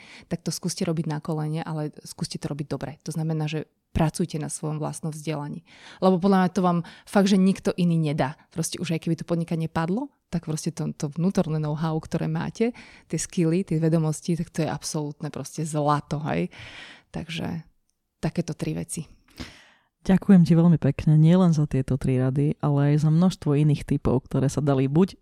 tak to skúste robiť na kolene, ale skúste to robiť dobre. To znamená, že pracujte na svojom vlastnom vzdelaní. Lebo podľa mňa to vám fakt, že nikto iný nedá. Proste už aj keby to podnikanie padlo, tak proste to, to vnútorné know-how, ktoré máte, tie skily, tie vedomosti, tak to je absolútne proste zlato. Hej? Takže takéto tri veci. Ďakujem ti veľmi pekne, nielen za tieto tri rady, ale aj za množstvo iných typov, ktoré sa dali buď